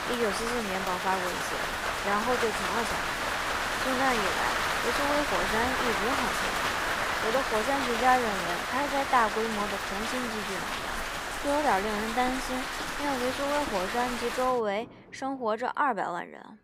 一九四四年爆发过一次，然后就停了下来。自那以来，维苏威火山一直很平静。有的火山学家认为，它是在大规模地重新积聚能量，这有点令人担心，因为维苏威火山及周围生活着二百万人